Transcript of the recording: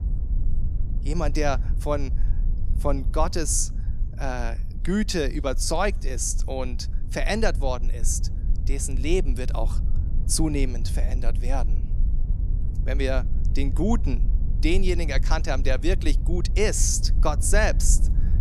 Jemand, der von, von Gottes Güte überzeugt ist und verändert worden ist, dessen Leben wird auch zunehmend verändert werden. Wenn wir den Guten, denjenigen erkannt haben, der wirklich gut ist, Gott selbst,